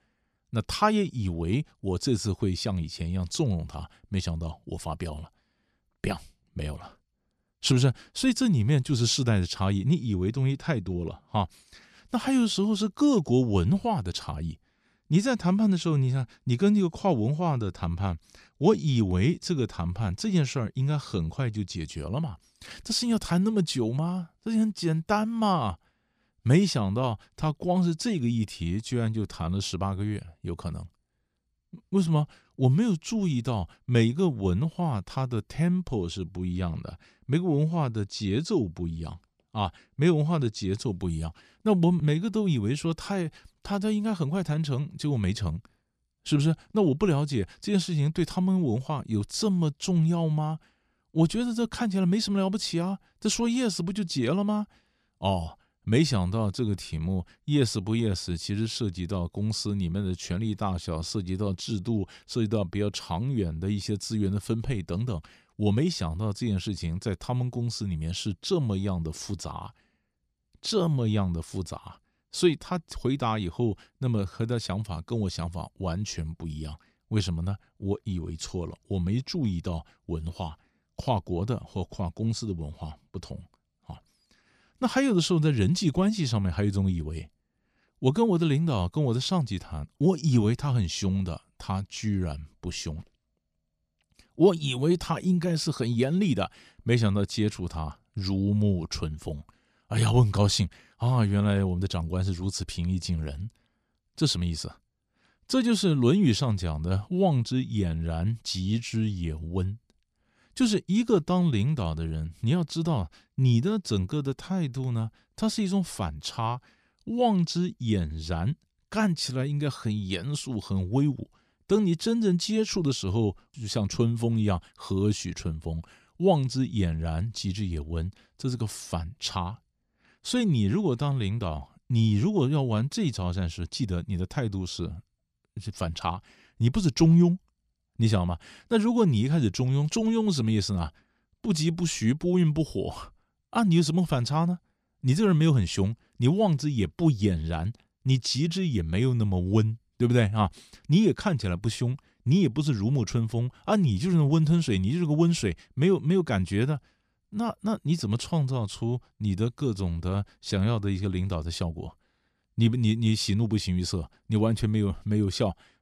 那他也以为我这次会像以前一样纵容他，没想到我发飙了，彪没有了，是不是？所以这里面就是世代的差异，你以为东西太多了哈、啊。那还有时候是各国文化的差异。你在谈判的时候，你看，你跟这个跨文化的谈判，我以为这个谈判这件事儿应该很快就解决了嘛，这事情要谈那么久吗？这很简单嘛。没想到他光是这个议题，居然就谈了十八个月，有可能？为什么我没有注意到每个文化它的 tempo 是不一样的？每个文化的节奏不一样啊，每个文化的节奏不一样。那我每个都以为说太，他他应该很快谈成，结果没成，是不是？那我不了解这件事情对他们文化有这么重要吗？我觉得这看起来没什么了不起啊，这说 yes 不就结了吗？哦。没想到这个题目 yes 不 yes，其实涉及到公司里面的权力大小，涉及到制度，涉及到比较长远的一些资源的分配等等。我没想到这件事情在他们公司里面是这么样的复杂，这么样的复杂。所以他回答以后，那么和他想法跟我想法完全不一样。为什么呢？我以为错了，我没注意到文化，跨国的或跨公司的文化不同。那还有的时候在人际关系上面，还有一种以为，我跟我的领导、跟我的上级谈，我以为他很凶的，他居然不凶。我以为他应该是很严厉的，没想到接触他如沐春风。哎呀，我很高兴啊，原来我们的长官是如此平易近人，这什么意思？这就是《论语》上讲的“望之俨然，极之也温”。就是一个当领导的人，你要知道你的整个的态度呢，它是一种反差。望之俨然，干起来应该很严肃、很威武。等你真正接触的时候，就像春风一样，何许春风？望之俨然，及之也温，这是个反差。所以你如果当领导，你如果要玩这一招战时，记得你的态度是,是反差，你不是中庸。你想嘛，吗？那如果你一开始中庸，中庸什么意思呢？不急不徐，不愠不火啊！你有什么反差呢？你这个人没有很凶，你望之也不俨然，你急之也没有那么温，对不对啊？你也看起来不凶，你也不是如沐春风，啊，你就是那温吞水，你就是个温水，没有没有感觉的。那那你怎么创造出你的各种的想要的一个领导的效果？你不，你你喜怒不形于色，你完全没有没有笑